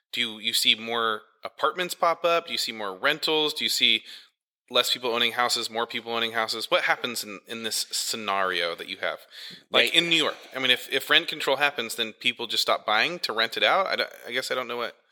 Do you, you see more apartments pop up? Do you see more rentals? Do you see less people owning houses, more people owning houses? What happens in, in this scenario that you have, like right. in New York? I mean, if, if rent control happens, then people just stop buying to rent it out. I, I guess I don't know what